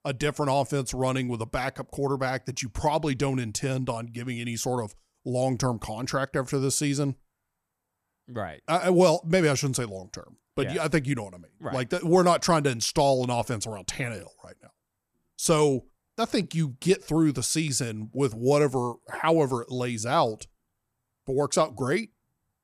a different offense running with a backup quarterback that you probably don't intend on giving any sort of long term contract after this season, right? I, well, maybe I shouldn't say long term, but yeah. I think you know what I mean. Right. Like, th- we're not trying to install an offense around Tannehill right now. So, I think you get through the season with whatever, however it lays out, if it works out great.